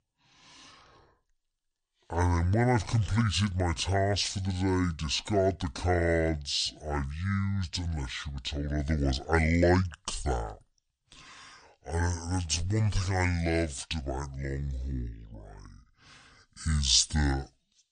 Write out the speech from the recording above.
And then when I've completed my task for the day, discard the cards I've used unless you were told otherwise. I like that. And that's one thing I loved about Long Haul, right, is